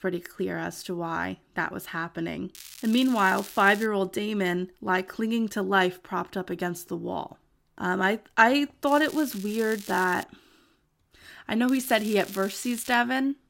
pretty clear as to why that was happening. And meanwhile, five-year-old Damon lie clinging to life, propped up against the wall. Um, I I thought it was weird that i know he said he at first sees devin